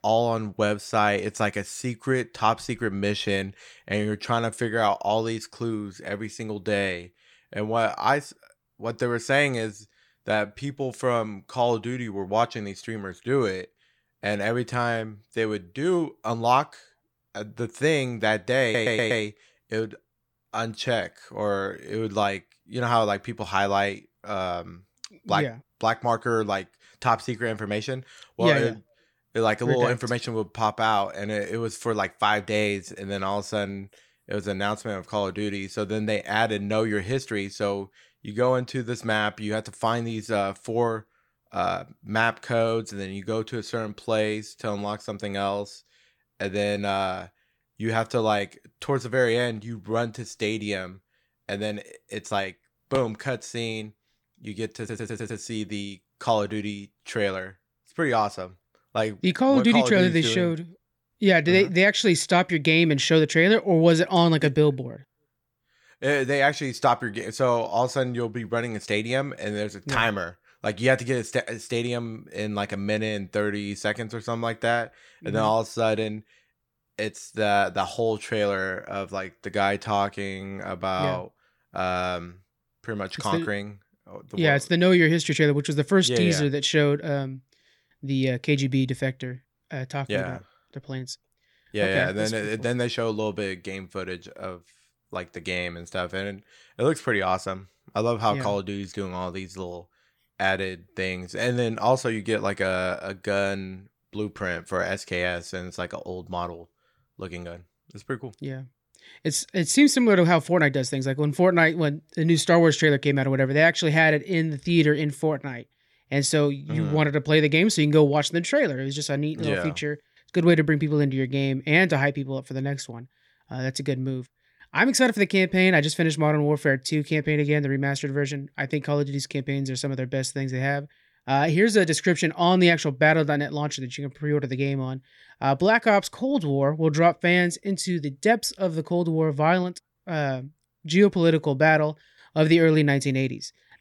all on website. It's like a secret, top secret mission, and you're trying to figure out all these clues every single day. And what I, what they were saying is that people from Call of Duty were watching these streamers do it, and every time they would do unlock the thing that day, it would uncheck or it would like you know how like people highlight, um, black yeah. Black marker, like top secret information. Well, yeah, yeah. It, it, like a Reduct. little information would pop out, and it, it was for like five days, and then all of a sudden, it was an announcement of Call of Duty. So then they added Know Your History. So you go into this map, you have to find these uh four uh map codes, and then you go to a certain place to unlock something else, and then uh you have to like towards the very end, you run to stadium, and then it's like boom cutscene. You get to see the call of duty trailer it's pretty awesome like the call of duty call of trailer Duty's they doing? showed yeah did uh-huh. they, they actually stop your game and show the trailer or was it on like a billboard it, they actually stop your game so all of a sudden you'll be running a stadium and there's a timer yeah. like you have to get a, sta- a stadium in like a minute and 30 seconds or something like that and yeah. then all of a sudden it's the, the whole trailer of like the guy talking about yeah. um pretty much it's conquering the- Oh, yeah one. it's the know your history trailer which was the first yeah, teaser yeah. that showed um the uh, kgb defector uh, talking yeah. about their planes yeah okay, yeah and then it, cool. then they show a little bit of game footage of like the game and stuff and it, it looks pretty awesome i love how yeah. call of duty doing all these little added things and then also you get like a a gun blueprint for sks and it's like an old model looking gun. it's pretty cool yeah it's. It seems similar to how Fortnite does things. Like when Fortnite, when the new Star Wars trailer came out or whatever, they actually had it in the theater in Fortnite, and so you mm-hmm. wanted to play the game so you can go watch the trailer. It was just a neat little yeah. feature. Good way to bring people into your game and to hype people up for the next one. Uh, that's a good move. I'm excited for the campaign. I just finished Modern Warfare Two campaign again, the remastered version. I think Call of Duty's campaigns are some of their best things they have. Uh, here's a description on the actual Battle.net launcher that you can pre order the game on. Uh, Black Ops Cold War will drop fans into the depths of the Cold War violent uh, geopolitical battle of the early 1980s.